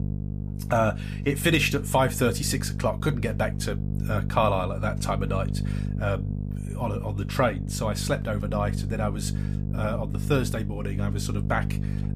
it finished at 536 o'clock. Couldn't get back to, uh, Carlisle at that time of night, um, on, on the train. So I slept overnight and then I was, uh, on the Thursday morning, I was sort of back